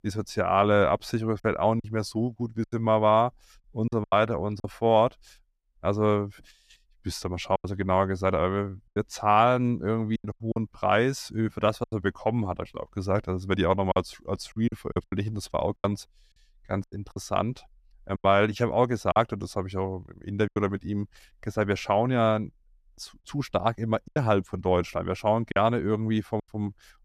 Die soziale Absicherung fällt auch nicht mehr so gut, wie es immer war. Und so weiter und so fort. Also, ich müsste mal schauen, was er genauer gesagt hat. Aber wir zahlen irgendwie einen hohen Preis für das, was wir bekommen hat, er schon auch also ich auch gesagt. Das werde die auch nochmal als, als Reel veröffentlichen. Das war auch ganz, ganz interessant. Weil ich habe auch gesagt, und das habe ich auch im Interview oder mit ihm, gesagt, wir schauen ja zu, zu stark immer innerhalb von Deutschland. Wir schauen gerne irgendwie vom, vom